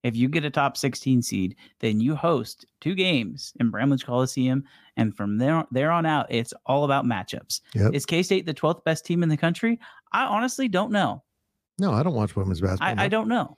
If you get a top 16 seed, then you host two games in Bramlage Coliseum, and from there, there on out, it's all about matchups. Yep. Is K-State the 12th best team in the country? I honestly don't know. No, I don't watch women's basketball. I, I don't know.